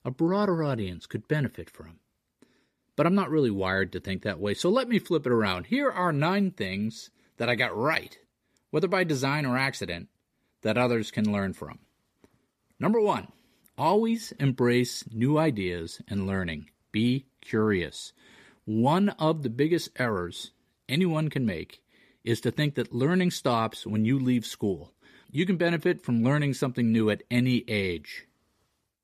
a broader audience could benefit from but i'm not really wired to think that way so let me flip it around here are nine things that i got right whether by design or accident that others can learn from number 1 always embrace new ideas and learning be curious one of the biggest errors anyone can make is to think that learning stops when you leave school you can benefit from learning something new at any age